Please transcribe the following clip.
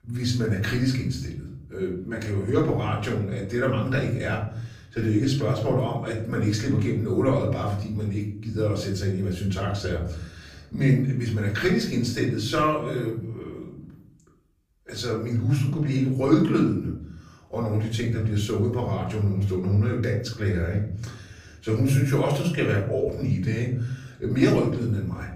hvis man er kritisk indstillet man kan jo høre på radioen, at det er der mange, der ikke er. Så det er jo ikke et spørgsmål om, at man ikke slipper gennem nåleøjet, bare fordi man ikke gider at sætte sig ind i, hvad syntaks er. Men hvis man er kritisk indstillet, så... Øh, altså, min hustru kan blive helt rødglødende og nogle af de ting, der bliver sunget på radioen nogle stunder. Hun er jo dansk lærer, ikke? Så hun synes jo også, der skal være orden i det, ikke? Mere rødglødende end mig.